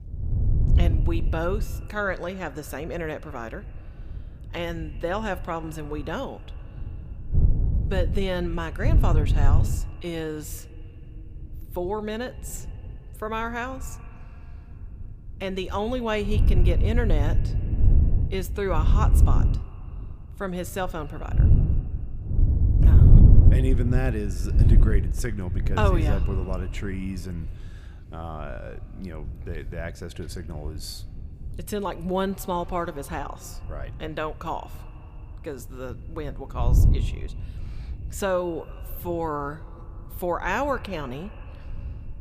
and we both currently have the same internet provider, and they'll have problems and we don't. But then my grandfather's house is four minutes from our house, and the only way he can get internet is through a hotspot from his cell phone provider. Oh. And even that is a degraded signal because oh, he's yeah. up with a lot of trees and uh, you know the, the access to the signal is it's in like one small part of his house, right and don't cough because the wind will cause issues. So for for our county,